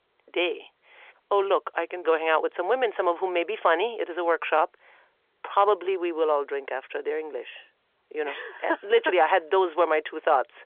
day. Oh, look, I can go hang out with some women, some of whom may be funny. It is a workshop. Probably we will all drink after their English. You know, literally, I had those were my two thoughts.